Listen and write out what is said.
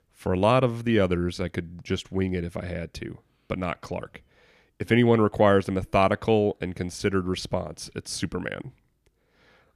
for a lot of the others i could just wing it if i had to but not clark if anyone requires a methodical and considered response it's superman